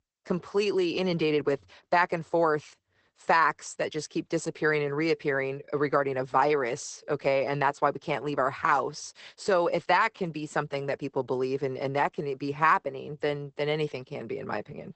completely inundated with back and forth facts that just keep disappearing and reappearing regarding a virus, okay, and that's why we can't leave our house. so if that can be something that people believe and and that can be happening then then anything can be in my opinion